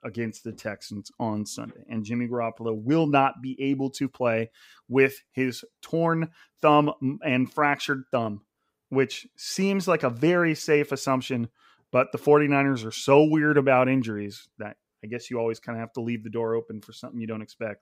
against the Texans on Sunday, and Jimmy Garoppolo will not be able to play with his torn thumb and fractured thumb, which seems like a very safe assumption, but the 49ers are so weird about injuries that. I guess you always kind of have to leave the door open for something you don't